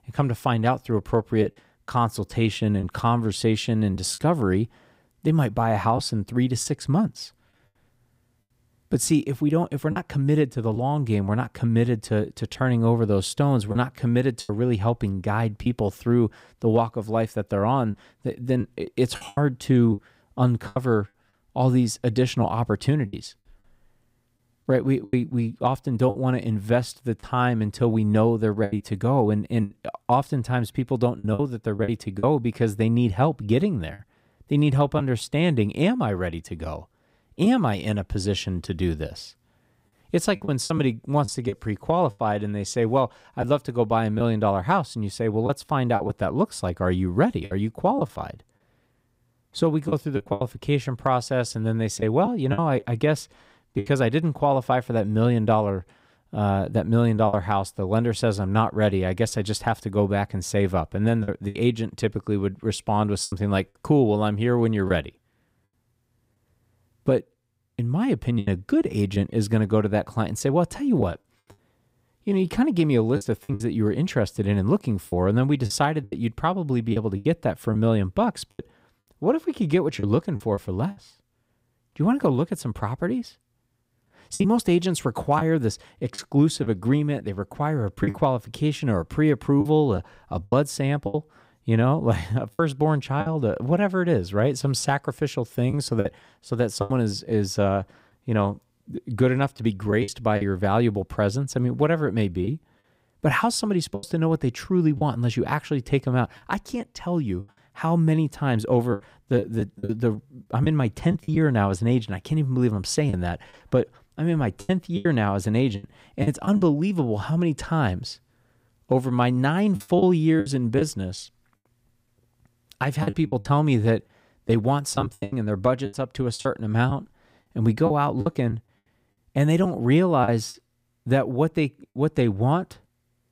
and come to find out through appropriate consultation and conversation and discovery they might buy a house in three to six months but see if, we don't, if we're not committed to the long game we're not committed to, to turning over those stones we're not committed to really helping guide people through the walk of life that they're on then it's hard to uncover all these additional opportunities right we, we, we often don't want to invest the time until we know they're ready to go and, and oftentimes people don't know that they're ready to go because they need help getting there they need help understanding am i ready to go am i in a position to do this it's like when somebody wants to get pre-qualified and they say well i'd love to go buy a million dollar house and you say well let's find out what that looks like are you ready are you qualified so we go through the qualification process and then they say well you know i, I guess because i didn't qualify for that million dollar uh, that million dollar house the lender says i'm not ready i guess i just have to go back and save up and then the, the agent typically would respond with something like cool well i'm here when you're ready but in my opinion a good agent is going to go to that client and say well i'll tell you what you know you kind of gave me a list of things that you were interested in and looking for and then we decided that you'd probably be able to get that for a million bucks but what if we could get what you're looking for for less do you want to go look at some properties see most agents require this exclusive agreement they require a pre-qualification or a pre-approval a, a blood sample you know, like a firstborn child, whatever it is, right? Some sacrificial thing so that, so that someone is, is uh, you know, good enough to be graced by your valuable presence. I mean, whatever it may be. But how's somebody supposed to know what they truly want unless you actually take them out? I can't tell you how many times over the, the, the, the I'm in my 10th year now as an agent. I can't even believe I'm saying that. But I'm in my 10th year now as an agent. And it's unbelievable how many times over my nine full years in business, I've had people tell me that they want something and their budgets up to a certain amount and we go out looking and they don't realize that what they what they want